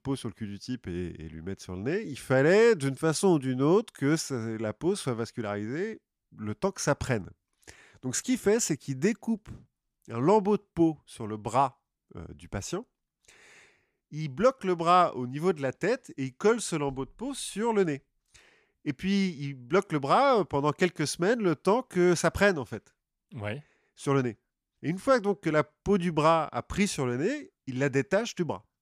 peau sur le cul du type et, et lui mettre sur le nez. Il fallait, d'une façon ou d'une autre, que sa, la peau soit vascularisée le temps que ça prenne. Donc ce qu'il fait, c'est qu'il découpe un lambeau de peau sur le bras euh, du patient. Il bloque le bras au niveau de la tête et il colle ce lambeau de peau sur le nez. Et puis il bloque le bras pendant quelques semaines le temps que ça prenne en fait. Ouais. Sur le nez. Et une fois donc que la peau du bras a pris sur le nez, il la détache du bras.